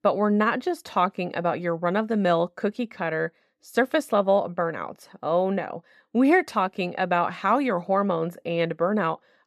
but we're not just talking about your run of the mill cookie cutter surface level burnouts oh no we're talking about how your hormones and burnout